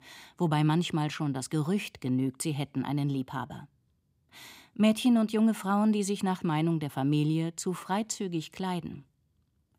wobei manchmal schon das Gerücht genügt, sie hätten einen Liebhaber. Mädchen und junge Frauen, die sich nach Meinung der Familie zu freizügig kleiden.